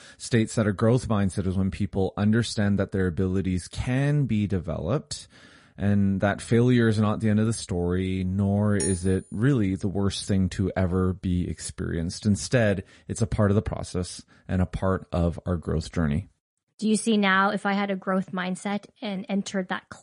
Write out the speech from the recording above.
states that a growth mindset is when people understand that their abilities can be developed and that failure is not the end of the story, nor is it really the worst thing to ever be experienced. Instead, it's a part of the process and a part of our growth journey. Do you see now if I had a growth mindset and entered that